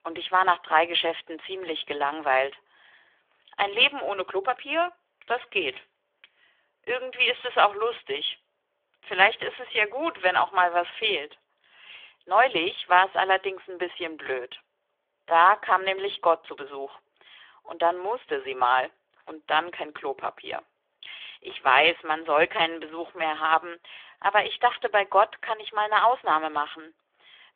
und ich war nach drei Geschäften ziemlich gelangweilt. Ein Leben ohne Klopapier, das geht. Irgendwie ist es auch lustig. Vielleicht ist es ja gut, wenn auch mal was fehlt. Neulich war es allerdings ein bisschen blöd. Da kam nämlich Gott zu Besuch, und dann musste sie mal, und dann kein Klopapier. Ich weiß, man soll keinen Besuch mehr haben, aber ich dachte, bei Gott kann ich mal eine Ausnahme machen.